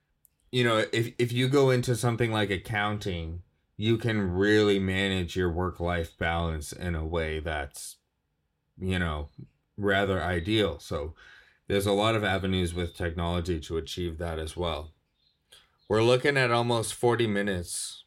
you know, if if you go into something like accounting, you can really manage your work life balance in a way that's, you know. Rather ideal, so there's a lot of avenues with technology to achieve that as well. We're looking at almost 40 minutes,